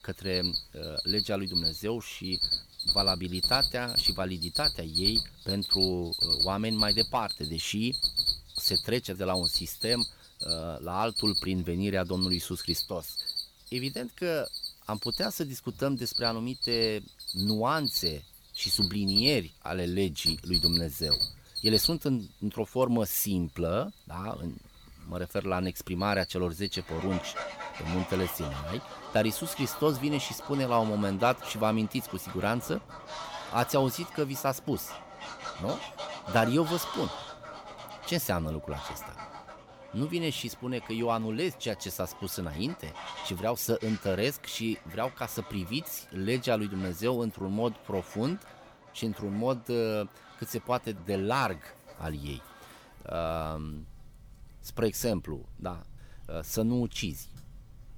către uh, legea lui Dumnezeu și valabilitatea și validitatea ei pentru uh, oameni mai departe, deși se trece de la un sistem uh, la altul prin venirea Domnului Iisus Hristos evident că am putea să discutăm despre anumite nuanțe și sublinieri ale legii lui Dumnezeu. Ele sunt în, într-o formă simplă, da, în, mă refer la exprimarea celor 10 porunci pe Muntele Sinai, dar Isus Hristos vine și spune la un moment dat, și vă amintiți cu siguranță, ați auzit că vi s-a spus, nu? Dar eu vă spun. Ce înseamnă lucrul acesta? Nu vine și spune că eu anulez ceea ce s-a spus înainte, ci vreau să întăresc și vreau ca să priviți legea lui Dumnezeu într-un mod profund și într-un mod cât se poate de larg al ei. Spre exemplu, da, să nu ucizi.